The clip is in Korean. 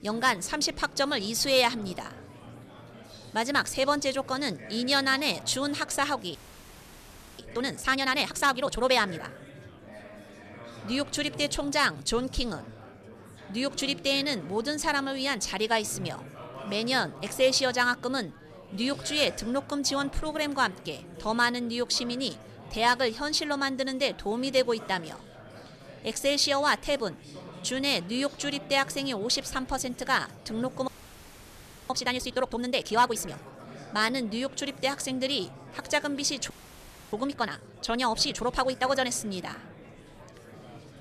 연간 30학점을 이수해야 합니다. 마지막 세 번째 조건은 2년 안에 준학사학위 또는 4년 안에 학사학위로 졸업해야 합니다. 뉴욕 주립대 총장 존 킹은 뉴욕 주립대에는 모든 사람을 위한 자리가 있으며 매년 엑셀시어 장학금은 뉴욕주의 등록금 지원 프로그램과 함께 더 많은 뉴욕 시민이 대학을 현실로 만드는 데 도움이 되고 있다며 엑셀시어와 탭은 준의 뉴욕 주립대 학생의 53%가 등록금 없이 다닐 수 있도록 돕는 데 기여하고 있으며 많은 뉴욕 주립대 학생들이 학자금 빚이 조금 있거나 전혀 없이 졸업하고 있다고 전했습니다.